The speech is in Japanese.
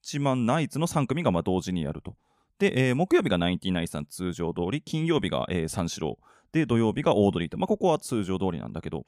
チマン、ナイツの3組がまあ同時にやると。で木曜日がナインティナイツさん通常通り、金曜日が三四郎、で土曜日がオードリーと、まあ、ここは通常通りなんだけど